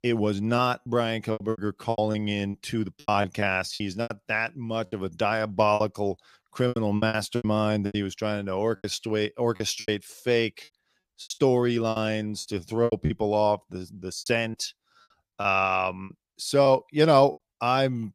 It was not Brian Koberger calling in to the podcast. He's not that much of a diabolical criminal mastermind that he was trying to orchestrate orchestrate fake storylines to throw people off the, the scent. Um, so you know i'm